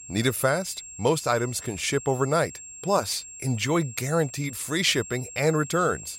Need it fast? Most items can ship overnight. Plus, enjoy guaranteed free shipping and returns.